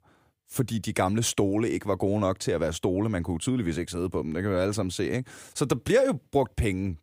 fordi de gamle stole ikke var gode nok til at være stole, man kunne tydeligvis ikke sidde på dem, det kan vi alle sammen se, ikke? Så der bliver jo brugt penge